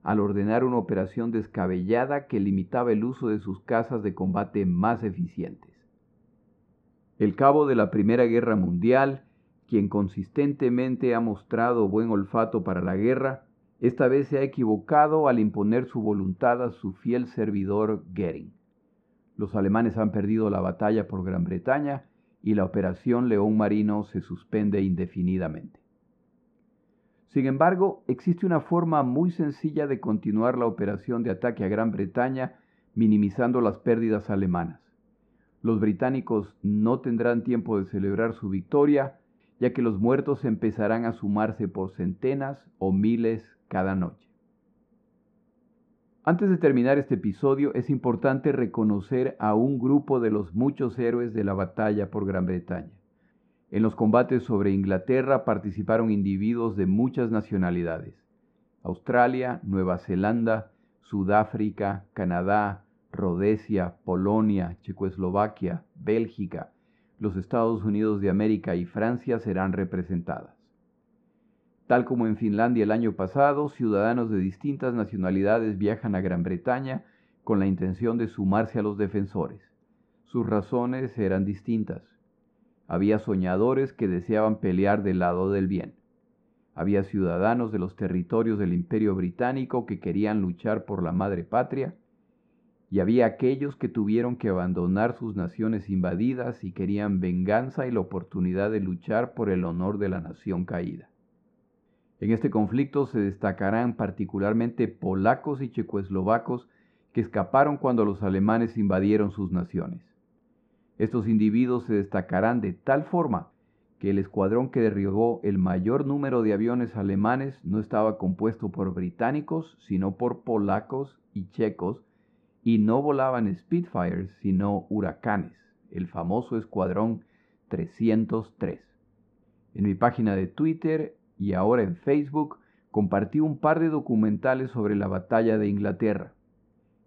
al ordenar una operación descabellada que limitaba el uso de sus casas de combate más eficientes. El cabo de la Primera Guerra Mundial, quien consistentemente ha mostrado buen olfato para la guerra, esta vez se ha equivocado al imponer su voluntad a su fiel servidor Goering. Los alemanes han perdido la batalla por Gran Bretaña y la Operación León Marino se suspende indefinidamente. Sin embargo, existe una forma muy sencilla de continuar la operación de ataque a Gran Bretaña minimizando las pérdidas alemanas. Los británicos no tendrán tiempo de celebrar su victoria, ya que los muertos empezarán a sumarse por centenas o miles cada noche. Antes de terminar este episodio, es importante reconocer a un grupo de los muchos héroes de la batalla por Gran Bretaña. En los combates sobre Inglaterra participaron individuos de muchas nacionalidades. Australia, Nueva Zelanda, Sudáfrica, Canadá, Rodesia, Polonia, Checoslovaquia, Bélgica, los Estados Unidos de América y Francia serán representadas. Tal como en Finlandia el año pasado, ciudadanos de distintas nacionalidades viajan a Gran Bretaña con la intención de sumarse a los defensores. Sus razones eran distintas. Había soñadores que deseaban pelear del lado del bien. Había ciudadanos de los territorios del imperio británico que querían luchar por la madre patria. Y había aquellos que tuvieron que abandonar sus naciones invadidas y querían venganza y la oportunidad de luchar por el honor de la nación caída. En este conflicto se destacarán particularmente polacos y checoslovacos que escaparon cuando los alemanes invadieron sus naciones. Estos individuos se destacarán de tal forma que el escuadrón que derribó el mayor número de aviones alemanes no estaba compuesto por británicos sino por polacos y checos y no volaban Spitfires sino huracanes, el famoso escuadrón 303. En mi página de Twitter y ahora en Facebook compartí un par de documentales sobre la batalla de Inglaterra.